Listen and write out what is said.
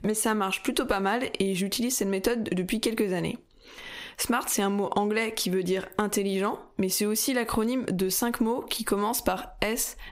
mais ça marche plutôt pas mal et j'utilise cette méthode depuis quelques années. SMART, c'est un mot anglais qui veut dire intelligent, mais c'est aussi l'acronyme de cinq mots qui commencent par